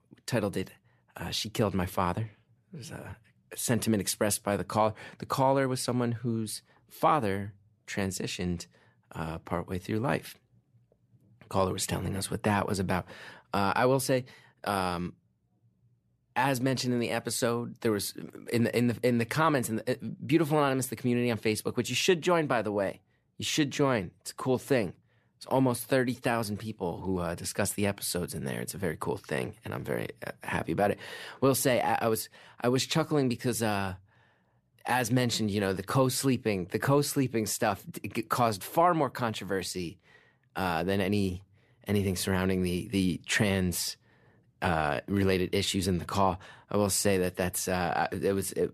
titled it, uh, She Killed My Father. It was a sentiment expressed by the caller. The caller was someone whose father transitioned uh, partway through life. The caller was telling us what that was about. Uh, I will say, um, as mentioned in the episode, there was in the, in the, in the, comments in the beautiful anonymous, the community on Facebook, which you should join, by the way. You should join. It's a cool thing. It's almost 30,000 people who, uh, discuss the episodes in there. It's a very cool thing. And I'm very uh, happy about it. We'll say I, I was, I was chuckling because, uh, as mentioned, you know, the co-sleeping, the co-sleeping stuff caused far more controversy, uh, than any, anything surrounding the, the trans, uh, related issues in the call. I will say that that's uh, it was